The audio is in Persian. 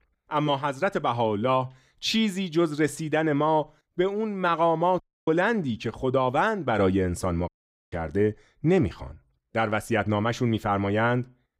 اما حضرت بهاءالله چیزی جز رسیدن ما به اون مقامات بلندی که خداوند برای انسان مقدر کرده نمیخوان در وسیعت نامشون میفرمایند